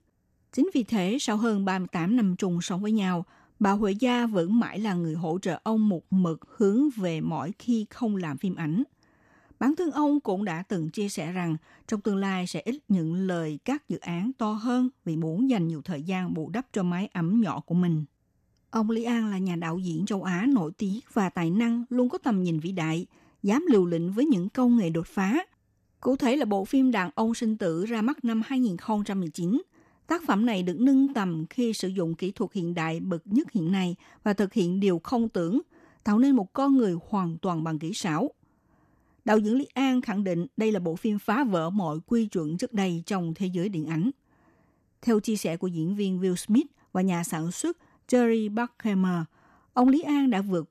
Chính vì thế, sau hơn 38 năm chung sống với nhau, bà Huệ Gia vẫn mãi là người hỗ trợ ông một mực hướng về mỗi khi không làm phim ảnh. Bản thân ông cũng đã từng chia sẻ rằng trong tương lai sẽ ít những lời các dự án to hơn vì muốn dành nhiều thời gian bù đắp cho máy ấm nhỏ của mình. Ông Lý An là nhà đạo diễn châu Á nổi tiếng và tài năng, luôn có tầm nhìn vĩ đại, dám liều lĩnh với những câu nghệ đột phá. Cụ thể là bộ phim Đàn ông sinh tử ra mắt năm 2019. Tác phẩm này được nâng tầm khi sử dụng kỹ thuật hiện đại bậc nhất hiện nay và thực hiện điều không tưởng, tạo nên một con người hoàn toàn bằng kỹ xảo. Đạo diễn Lý An khẳng định đây là bộ phim phá vỡ mọi quy chuẩn trước đây trong thế giới điện ảnh. Theo chia sẻ của diễn viên Will Smith và nhà sản xuất Jerry Buckheimer, ông Lý An đã vượt